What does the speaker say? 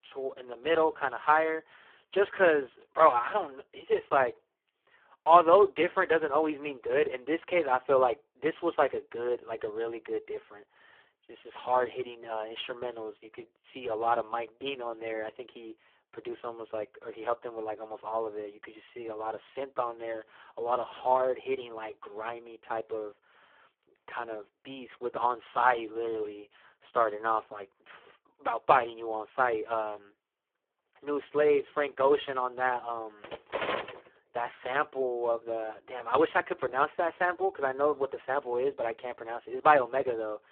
toward, in the middle kind of higher just cuz bro I don't he's just like although different doesn't always mean good in this case I feel like this was like a good like a really good different this is hard hitting uh instrumentals you could see a lot of Mike Dean on there I think he produced almost like or he helped him with like almost all of it you could just see a lot of synth on there a lot of hard hitting like grimy type of Kind of beats with on site literally starting off like f- about fighting you on site. Um, new slaves Frank Ocean on that um, that sample of the damn. I wish I could pronounce that sample because I know what the sample is, but I can't pronounce it. It's by Omega though,